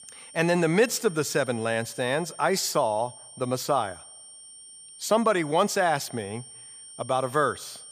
and in the midst of the seven lampstands i saw the messiah somebody once asked me about a verse